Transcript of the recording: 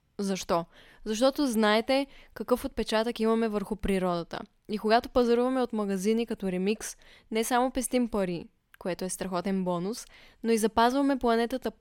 Защо? Защото знаете какъв отпечатък имаме върху природата. И когато пазаруваме от магазини като ремикс, не само пестим пари, което е страхотен бонус, но и запазваме планетата